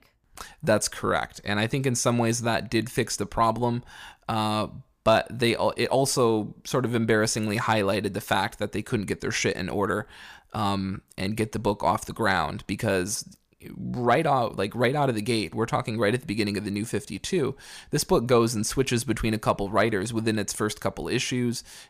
That's correct, and I think, in some ways that did fix the problem, uh, but they it also sort of embarrassingly highlighted the fact that they couldn't get their shit in order um, and get the book off the ground because right out like right out of the gate, we're talking right at the beginning of the new fifty two This book goes and switches between a couple writers within its first couple issues.